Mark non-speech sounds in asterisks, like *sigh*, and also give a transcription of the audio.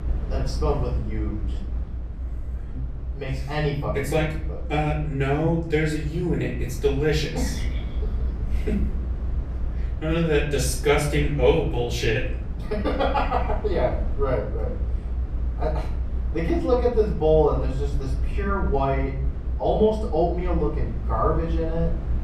that it's spelled with U just makes any fucking. sense. It's like, sense, but... uh, no, there's a U in it. It's delicious. *laughs* *laughs* none of that disgusting oh bullshit *laughs* yeah right right I, the kids look at this bowl and there's just this pure white almost oatmeal looking garbage in it